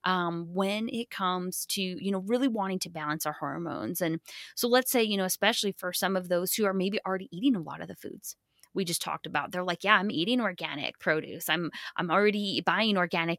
um, when it comes to you know really wanting to balance our hormones. And so let's say you know especially for some of those who are maybe already eating a lot of the foods we just talked about, they're like, yeah, I'm eating organic produce. I'm I'm already buying